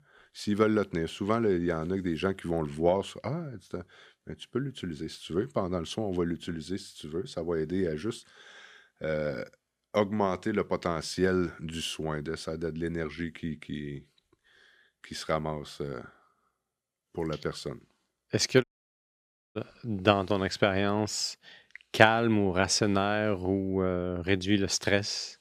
s'ils veulent le tenir. Souvent, il y en a des gens qui vont le voir, « Ah, tu peux l'utiliser si tu veux. Pendant le soin, on va l'utiliser si tu veux. » Ça va aider à juste euh, augmenter le potentiel du soin, de ça de l'énergie qui, qui, qui se ramasse pour la personne. Est-ce que dans ton expérience, calme ou rassénère ou euh, réduit le stress